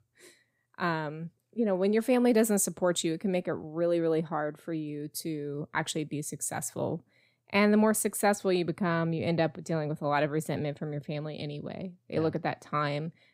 um you know when your family doesn't support you it can make it really really hard for you to actually be successful and the more successful you become you end up dealing with a lot of resentment from your family anyway they yeah. look at that time